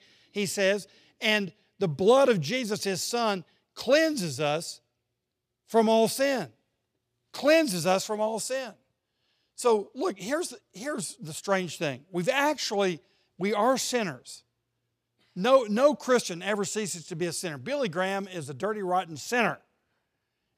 he says, and the blood of Jesus, his son, cleanses us from all sin. Cleanses us from all sin. So, look, here's the, here's the strange thing we've actually, we are sinners. No, no Christian ever ceases to be a sinner. Billy Graham is a dirty, rotten sinner.